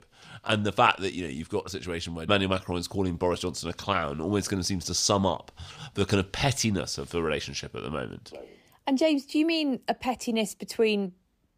and the fact that you know you've got a situation where Emmanuel Macron is calling Boris Johnson a clown always going kind of seems to sum up the kind of pettiness of the relationship at the moment. And James, do you mean a pettiness between?